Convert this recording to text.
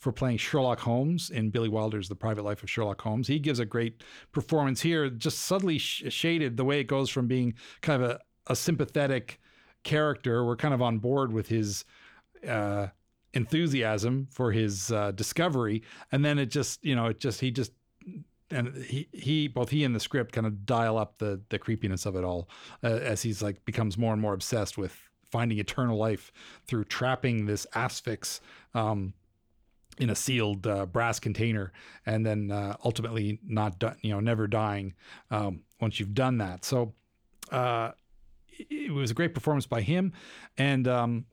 for playing sherlock holmes in billy wilder's the private life of sherlock holmes he gives a great performance here just subtly sh- shaded the way it goes from being kind of a, a sympathetic character we're kind of on board with his uh, enthusiasm for his uh, discovery and then it just you know it just he just and he he, both he and the script kind of dial up the the creepiness of it all uh, as he's like becomes more and more obsessed with finding eternal life through trapping this asphyx um, in a sealed uh, brass container and then uh, ultimately not done you know never dying um, once you've done that so uh it was a great performance by him and um